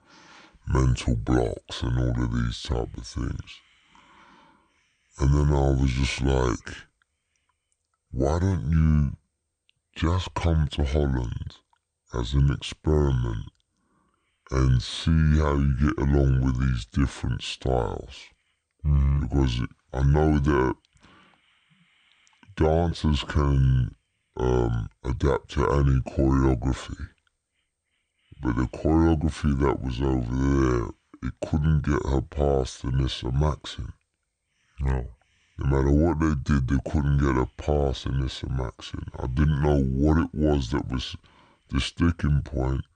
mental blocks and all of these type of things. And then I was just like, "Why don't you just come to Holland as an experiment and see how you get along with these different styles?" Mm-hmm. Because I know that dancers can um, adapt to any choreography, but the choreography that was over there, it couldn't get her past Anissa Maxin. No, no matter what they did, they couldn't get her past Anissa Maxin. I didn't know what it was that was the sticking point,